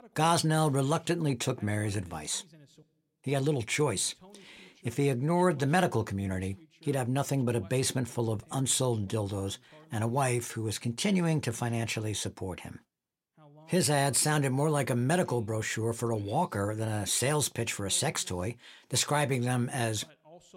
Gosnell reluctantly took Mary's advice. He had little choice. If he ignored the medical community, he'd have nothing but a basement full of unsold dildos and a wife who was continuing to financially support him his ad sounded more like a medical brochure for a walker than a sales pitch for a sex toy describing them as